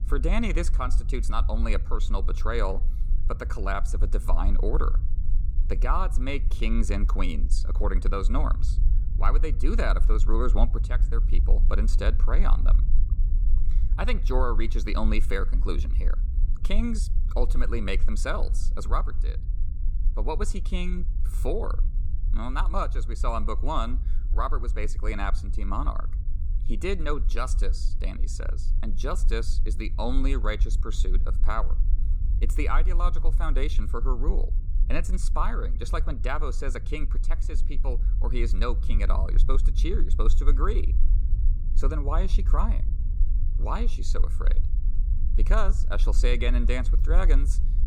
For Danny, this constitutes not only a personal betrayal. But the collapse of a divine order. The gods make kings and queens according to those norms. Why would they do that if those rulers won't protect their people, but instead prey on them? I think Jorah reaches the only fair conclusion here. Kings ultimately make themselves, as Robert did. But what was he king for? Well, not much, as we saw in Book One. Robert was basically an absentee monarch. He did no justice, Danny says, and justice is the only righteous pursuit of power. It's the ideological foundation for her rule. And it's inspiring, just like when Davos says a king protects his people or he is no king at all. You're supposed to cheer. You're supposed to agree. So then why is she crying? Why is she so afraid? Because, as she'll say again in Dance with Dragons,